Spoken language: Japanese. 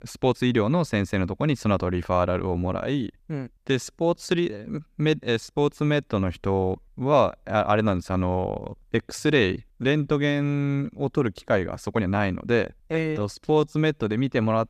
スポーツ医療の先生のとこにその後とリファーラルをもらい、うん、でスポ,ーツリメスポーツメットの人はあ,あれなんですあのエレイレントゲンを取る機会がそこにはないので、えー、スポーツメットで見てもら